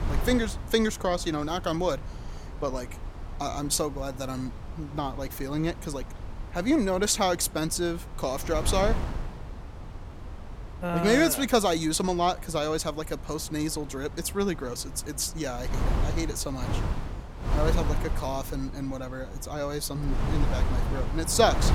like fingers fingers crossed you know knock on wood but like I, i'm so glad that i'm not like feeling it because like have you noticed how expensive cough drops are like maybe uh, it's because I use them a lot because I always have like a post nasal drip. It's really gross. It's, it's yeah, I hate it. I hate it so much. I always have like a cough and, and whatever. It's, I always have something in the back of my throat and it sucks.